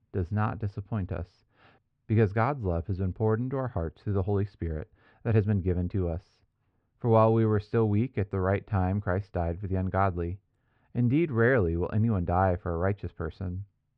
does not disappoint us, because God's love has been poured into our hearts through the Holy Spirit that has been given to us. For while we were still weak at the right time, Christ died for the ungodly. Indeed, rarely will anyone die for a righteous person,